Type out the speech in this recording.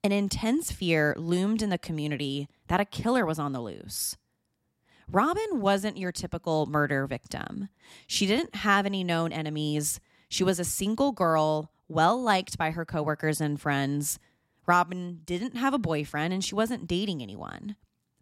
an intense fear loomed in the community that a killer was on the loose. Robin wasn't your typical murder victim. She didn't have any known enemies. She was a single girl, well liked by her coworkers and friends. Robin didn't have a boyfriend, and she wasn't dating anyone.